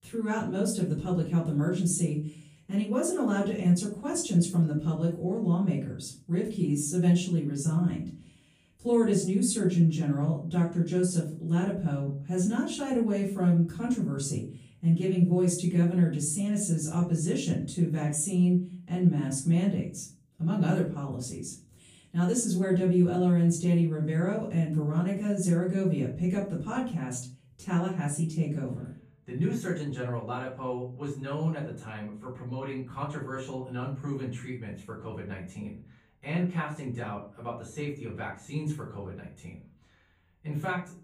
throughout most of the public health emergency, and he wasn't allowed to answer questions from the public or lawmakers. Rivkees eventually resigned. Florida's new Surgeon General, Dr. Joseph Latipo, has not shied away from controversy and giving voice to Governor DeSantis' opposition to vaccine and mask mandates, among other policies. Now, this is where WLRN's Danny Rivero and Veronica Zaragovia pick up the podcast Tallahassee Takeover. The new Surgeon General, Latipo, was known at the time for promoting controversial and unproven treatments for COVID 19 and casting doubt about the safety of vaccines for covid-19. in fact,